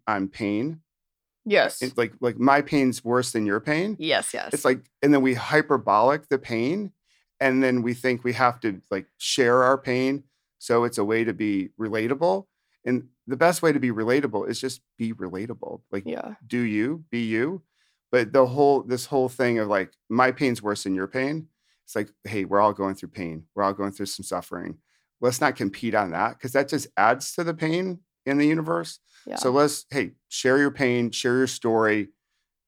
on pain yes It's like like my pain's worse than your pain yes yes it's like and then we hyperbolic the pain and then we think we have to like share our pain so it's a way to be relatable and the best way to be relatable is just be relatable. Like yeah. do you, be you. But the whole this whole thing of like my pain's worse than your pain. It's like hey, we're all going through pain. We're all going through some suffering. Let's not compete on that cuz that just adds to the pain in the universe. Yeah. So let's hey, share your pain, share your story,